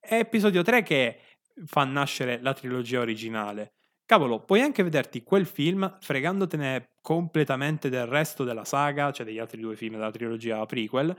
È Episodio 3 che fa nascere la trilogia originale. Cavolo, puoi anche vederti quel film fregandotene completamente del resto della saga, cioè degli altri due film della trilogia prequel.